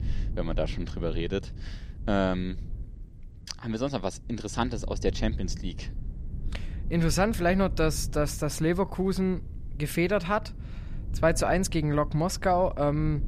wenn man da schon drüber redet. Ähm, haben wir sonst noch was Interessantes aus der Champions League? Interessant vielleicht noch, dass das Leverkusen gefedert hat. 2 ähm. zu 1 gegen Lok Moskau.